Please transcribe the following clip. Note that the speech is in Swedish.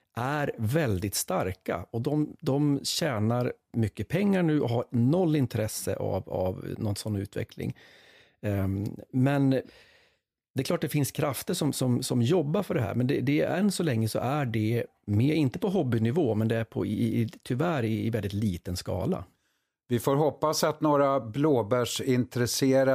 är väldigt starka och de, de tjänar mycket pengar nu och har noll intresse av, av någon sån utveckling. Um, men... Det är klart det finns krafter som, som, som jobbar för det här men det, det är än så länge så är det mer inte på hobbynivå men det är på, i, i, tyvärr i, i väldigt liten skala. Vi får hoppas att några